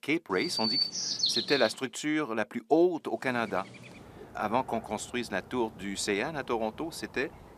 Cape Race. On dit que c'était la structure la plus haute au Canada. Avant qu'on construise la tour du CN à Toronto, c'était